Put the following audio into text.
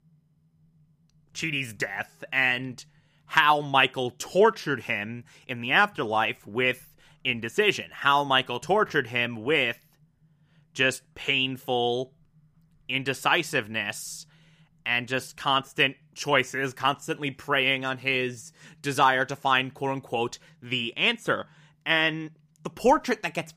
Chidi's death, and how Michael tortured him in the afterlife with indecision, how Michael tortured him with just painful indecisiveness and just constant choices, constantly preying on his desire to find, quote unquote, the answer. And the portrait that gets